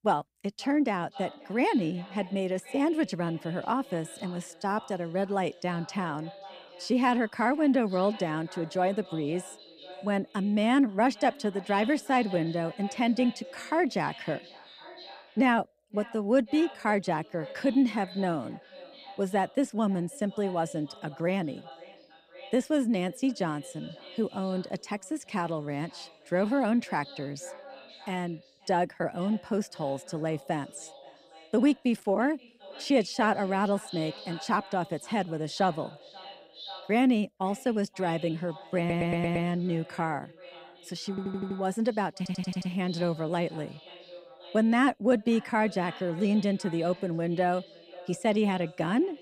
Well, it turned out that Granny had made a sandwich run for her office and was stopped at a red light downtown. She had her car window rolled down to enjoy the breeze when a man rushed up to the driver's side window intending to carjack her. Now, what the would be carjacker couldn't have known. Was that this woman simply wasn't a granny? This was Nancy Johnson, who owned a Texas cattle ranch, drove her own tractors, and dug her own post holes to lay fence. The week before, she had shot a rattlesnake and chopped off its head with a shovel. Granny also was driving her brand new car, so she wasn't about to hand it over lightly. When that would be carjacker leaned into the open window, he said he had a gun.